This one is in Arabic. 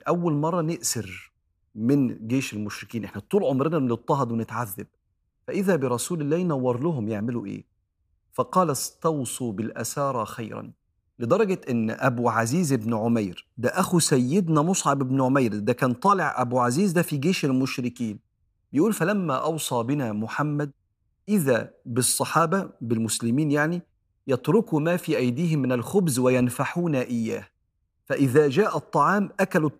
أول مرة نأسر من جيش المشركين إحنا طول عمرنا بنضطهد ونتعذب فإذا برسول الله نور لهم يعملوا إيه فقال استوصوا بالأسارى خيراً لدرجة أن أبو عزيز بن عمير ده أخو سيدنا مصعب بن عمير ده كان طالع أبو عزيز ده في جيش المشركين يقول فلما أوصى بنا محمد إذا بالصحابة بالمسلمين يعني يتركوا ما في أيديهم من الخبز وينفحونا إياه فإذا جاء الطعام أكلوا